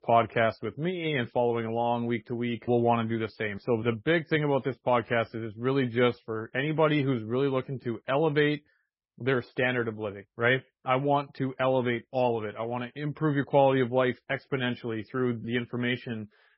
podcast with me and following along week to week, will want to do the same. So, the big thing about this podcast is it's really just for anybody who's really looking to elevate their standard of living, right? I want to elevate all of it. I want to improve your quality of life exponentially through the information